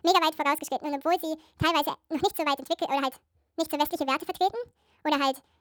mega weit vorausgeschritten. Und obwohl sie teilweise noch nicht so weit entwickelt oder halt nicht so westliche Werte vertreten oder halt